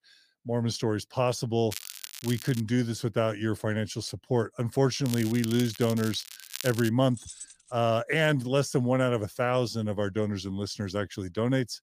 Mormon Stories possible. We couldn't do this without your financial support. Unfortunately, we lose donors every month. Uh, and less than one out of a thousand of our donors and listeners actually donates.